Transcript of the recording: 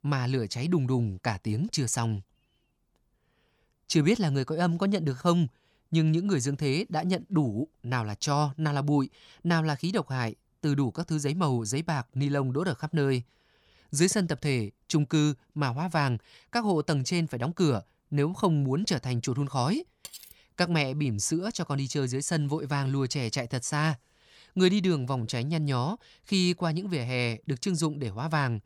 mà lửa cháy đùng đùng cả tiếng chưa xong. Chưa biết là người cõi âm có nhận được không, nhưng những người dương thế đã nhận đủ, nào là cho, nào là bụi, nào là khí độc hại, từ đủ các thứ giấy màu, giấy bạc, ni lông đỗ ở khắp nơi. Dưới sân tập thể, chung cư, mà hóa vàng, các hộ tầng trên phải đóng cửa nếu không muốn trở thành chuột hun khói. Các mẹ bỉm sữa cho con đi chơi dưới sân vội vàng lùa trẻ chạy thật xa. Người đi đường vòng tránh nhăn nhó khi qua những vỉa hè được trưng dụng để hóa vàng.